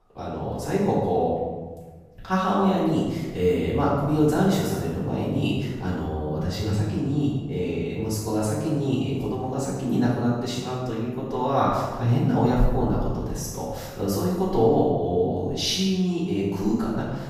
あのー、最後こう母親に、えーまあ、首を斬首される前に、あのー、私が先に、えー、息子が先に、えー、子供が先に亡くなってしまうということは大変な親不孝なことですとそういうことを詩に、えー、食うかな